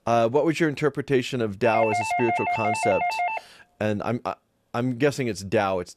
Uh, what was your interpretation of Tao as a spiritual concept? And I'm I, I'm guessing it's Tao. It's